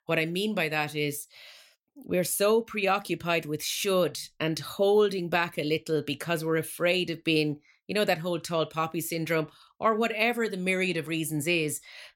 what i mean by that is we're so preoccupied with should and holding back a little because we're afraid of being you know, that whole tall poppy syndrome, or whatever the myriad of reasons is,